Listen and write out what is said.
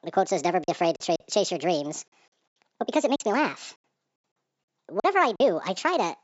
The quote says, never be afraid to tra- chase your dreams, but because it makes me laugh. Whatever I do, I try to